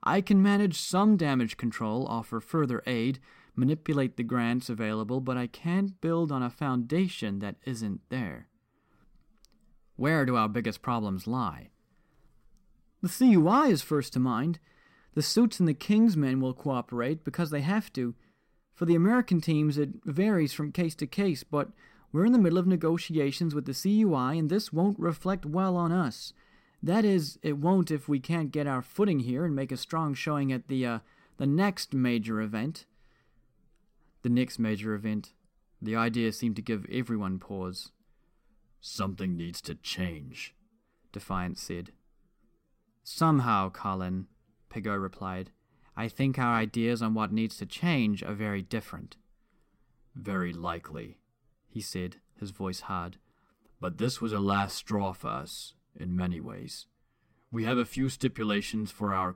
"I can manage some damage control, offer further aid, manipulate the grants available, but I can't build on a foundation that isn't there." where do our biggest problems lie the cui is first to mind the suits and the kingsmen will cooperate because they have to for the american teams it varies from case to case but we're in the middle of negotiations with the cui and this won't reflect well on us that is it won't if we can't get our footing here and make a strong showing at the uh, the next major event the next major event the idea seemed to give everyone pause Something needs to change," Defiant said. "Somehow, Colin," Pigot replied. "I think our ideas on what needs to change are very different." "Very likely," he said, his voice hard. "But this was a last straw for us. In many ways, we have a few stipulations for our